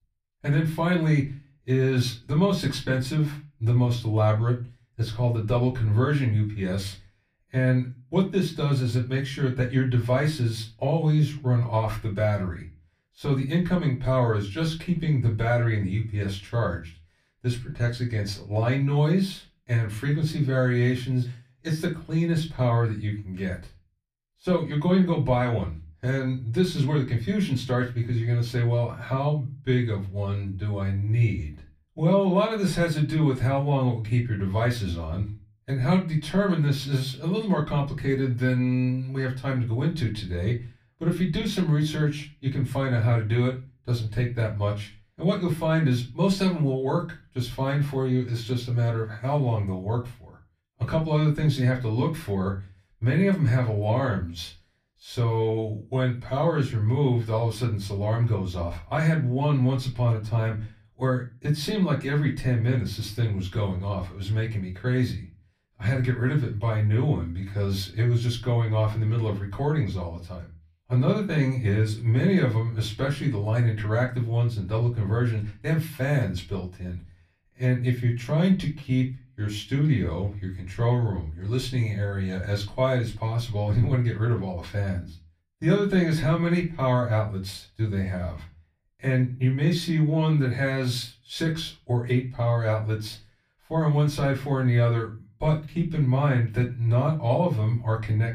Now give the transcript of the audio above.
And then finally, is the most expensive, the most elaborate. It's called the double conversion UPS. And what this does is it makes sure that your devices always run off the battery, so the incoming power is just keeping the battery and the UPS charged. This protects against line noise and frequency variations. It's the cleanest power that you can get. So you're going to go buy one. And this is where the confusion starts because you're going to say, well, how big of one do I need? Well, a lot of this has to do with how long it will keep your devices on. And how to determine this is a little more complicated than we have time to go into today. But if you do some research, you can find out how to do it. It doesn't take that much. And what you'll find is most of them will work just fine for you. It's just a matter of how long they'll work for. A couple other things you have to look for. Many of them have alarms. So when power is removed, all of a sudden this alarm goes off. I had one once upon a time where it seemed like every 10 minutes this thing was going off. It was making me crazy. I had to get rid of it and buy a new one because it was just going off in the middle of recordings all the time. Another thing is many of them, especially the line interactive ones and double conversion, they have fans built in. And if you're trying to keep your studio, your control room, your listening area as quiet as possible. And you want to get rid of all the fans. The other thing is, how many power outlets do they have? And you may see one that has six or eight power outlets, four on one side, four on the other. But keep in mind that not all of them are